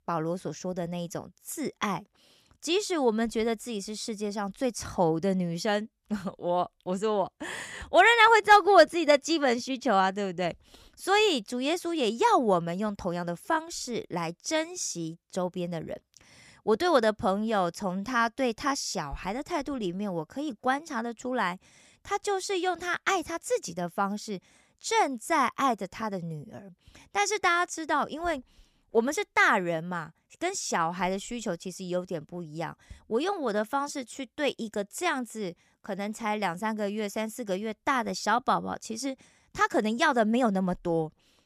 保罗所说的那一种自爱。即使我们觉得自己是世界上最丑的女生。我我说我，我仍然会照顾我自己的基本需求啊，对不对？所以主耶稣也要我们用同样的方式来珍惜周边的人。我对我的朋友，从他对他小孩的态度里面，我可以观察得出来，他就是用他爱他自己的方式，正在爱着他的女儿。但是大家知道，因为。我们是大人嘛，跟小孩的需求其实有点不一样。我用我的方式去对一个这样子，可能才两三个月、三四个月大的小宝宝，其实他可能要的没有那么多